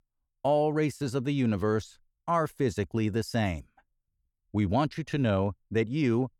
all races of the universe are physically the same. We want you to know that you